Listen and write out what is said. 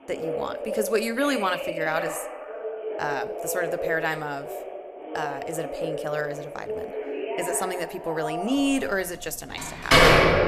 that you want because what you really want to figure out is uh the sort of the paradigm of uh is it a painkiller or is it a vitamin? Is it something that people really need or is it just a nice to have